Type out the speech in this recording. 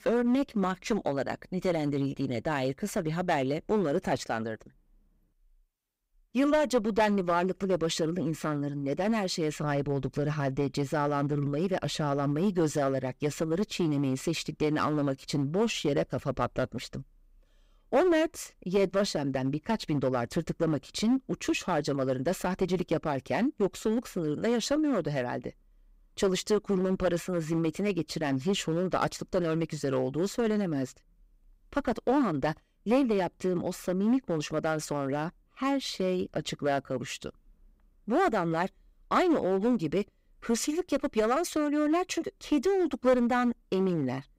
örnek mahkum olarak nitelendirildiğine dair kısa bir haberle bunları taçlandırdım. Yıllarca bu denli varlıklı ve başarılı insanların neden her şeye sahip oldukları halde cezalandırılmayı ve aşağılanmayı göze alarak yasaları çiğnemeyi seçtiklerini anlamak için boş yere kafa patlatmıştım. Omet, Yedvaşhenden birkaç bin dolar tırtıklamak için uçuş harcamalarında sahtecilik yaparken yoksulluk sınırında yaşamıyordu herhalde. Çalıştığı kurumun parasını zimmetine geçiren hiç onun da açlıktan ölmek üzere olduğu söylenemezdi. Fakat o anda Leyla yaptığım o samimi konuşmadan sonra her şey açıklığa kavuştu. Bu adamlar aynı oğlum gibi hırsızlık yapıp yalan söylüyorlar çünkü kedi olduklarından eminler.